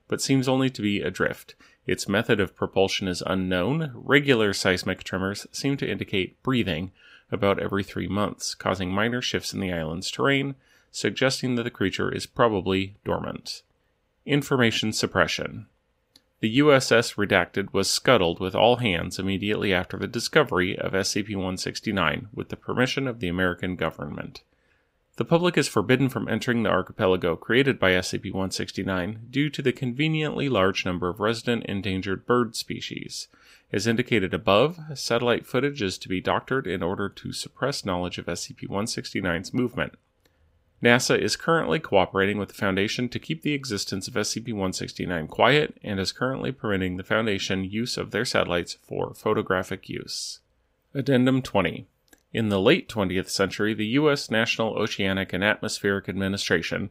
but seems only to be adrift. Its method of propulsion is unknown. Regular seismic tremors seem to indicate breathing about every three months, causing minor shifts in the island's terrain, suggesting that the creature is probably dormant. Information suppression The USS Redacted was scuttled with all hands immediately after the discovery of SCP 169 with the permission of the American government. The public is forbidden from entering the archipelago created by SCP 169 due to the conveniently large number of resident endangered bird species. As indicated above, satellite footage is to be doctored in order to suppress knowledge of SCP 169's movement. NASA is currently cooperating with the Foundation to keep the existence of SCP 169 quiet and is currently permitting the Foundation use of their satellites for photographic use. Addendum 20 in the late 20th century, the U.S. National Oceanic and Atmospheric Administration,